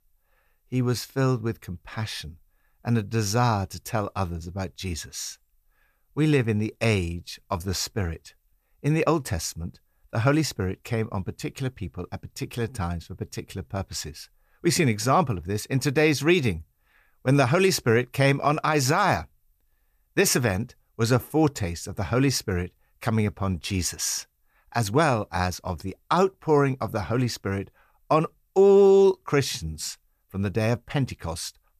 He was filled with compassion and a desire to tell others about Jesus. We live in the age of the Spirit. In the Old Testament, the Holy Spirit came on particular people at particular times for particular purposes. We see an example of this in today's reading when the Holy Spirit came on Isaiah. This event was a foretaste of the Holy Spirit. Coming upon Jesus, as well as of the outpouring of the Holy Spirit on all Christians from the day of Pentecost